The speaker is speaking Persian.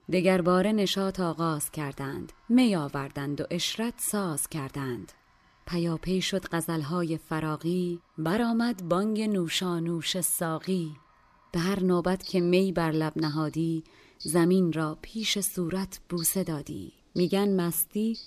دگر باره نشات آغاز کردند می آوردند و اشرت ساز کردند پیاپی شد غزلهای فراقی برآمد بانگ نوشانوش ساقی به هر نوبت که می بر لب نهادی زمین را پیش صورت بوسه دادی میگن مستی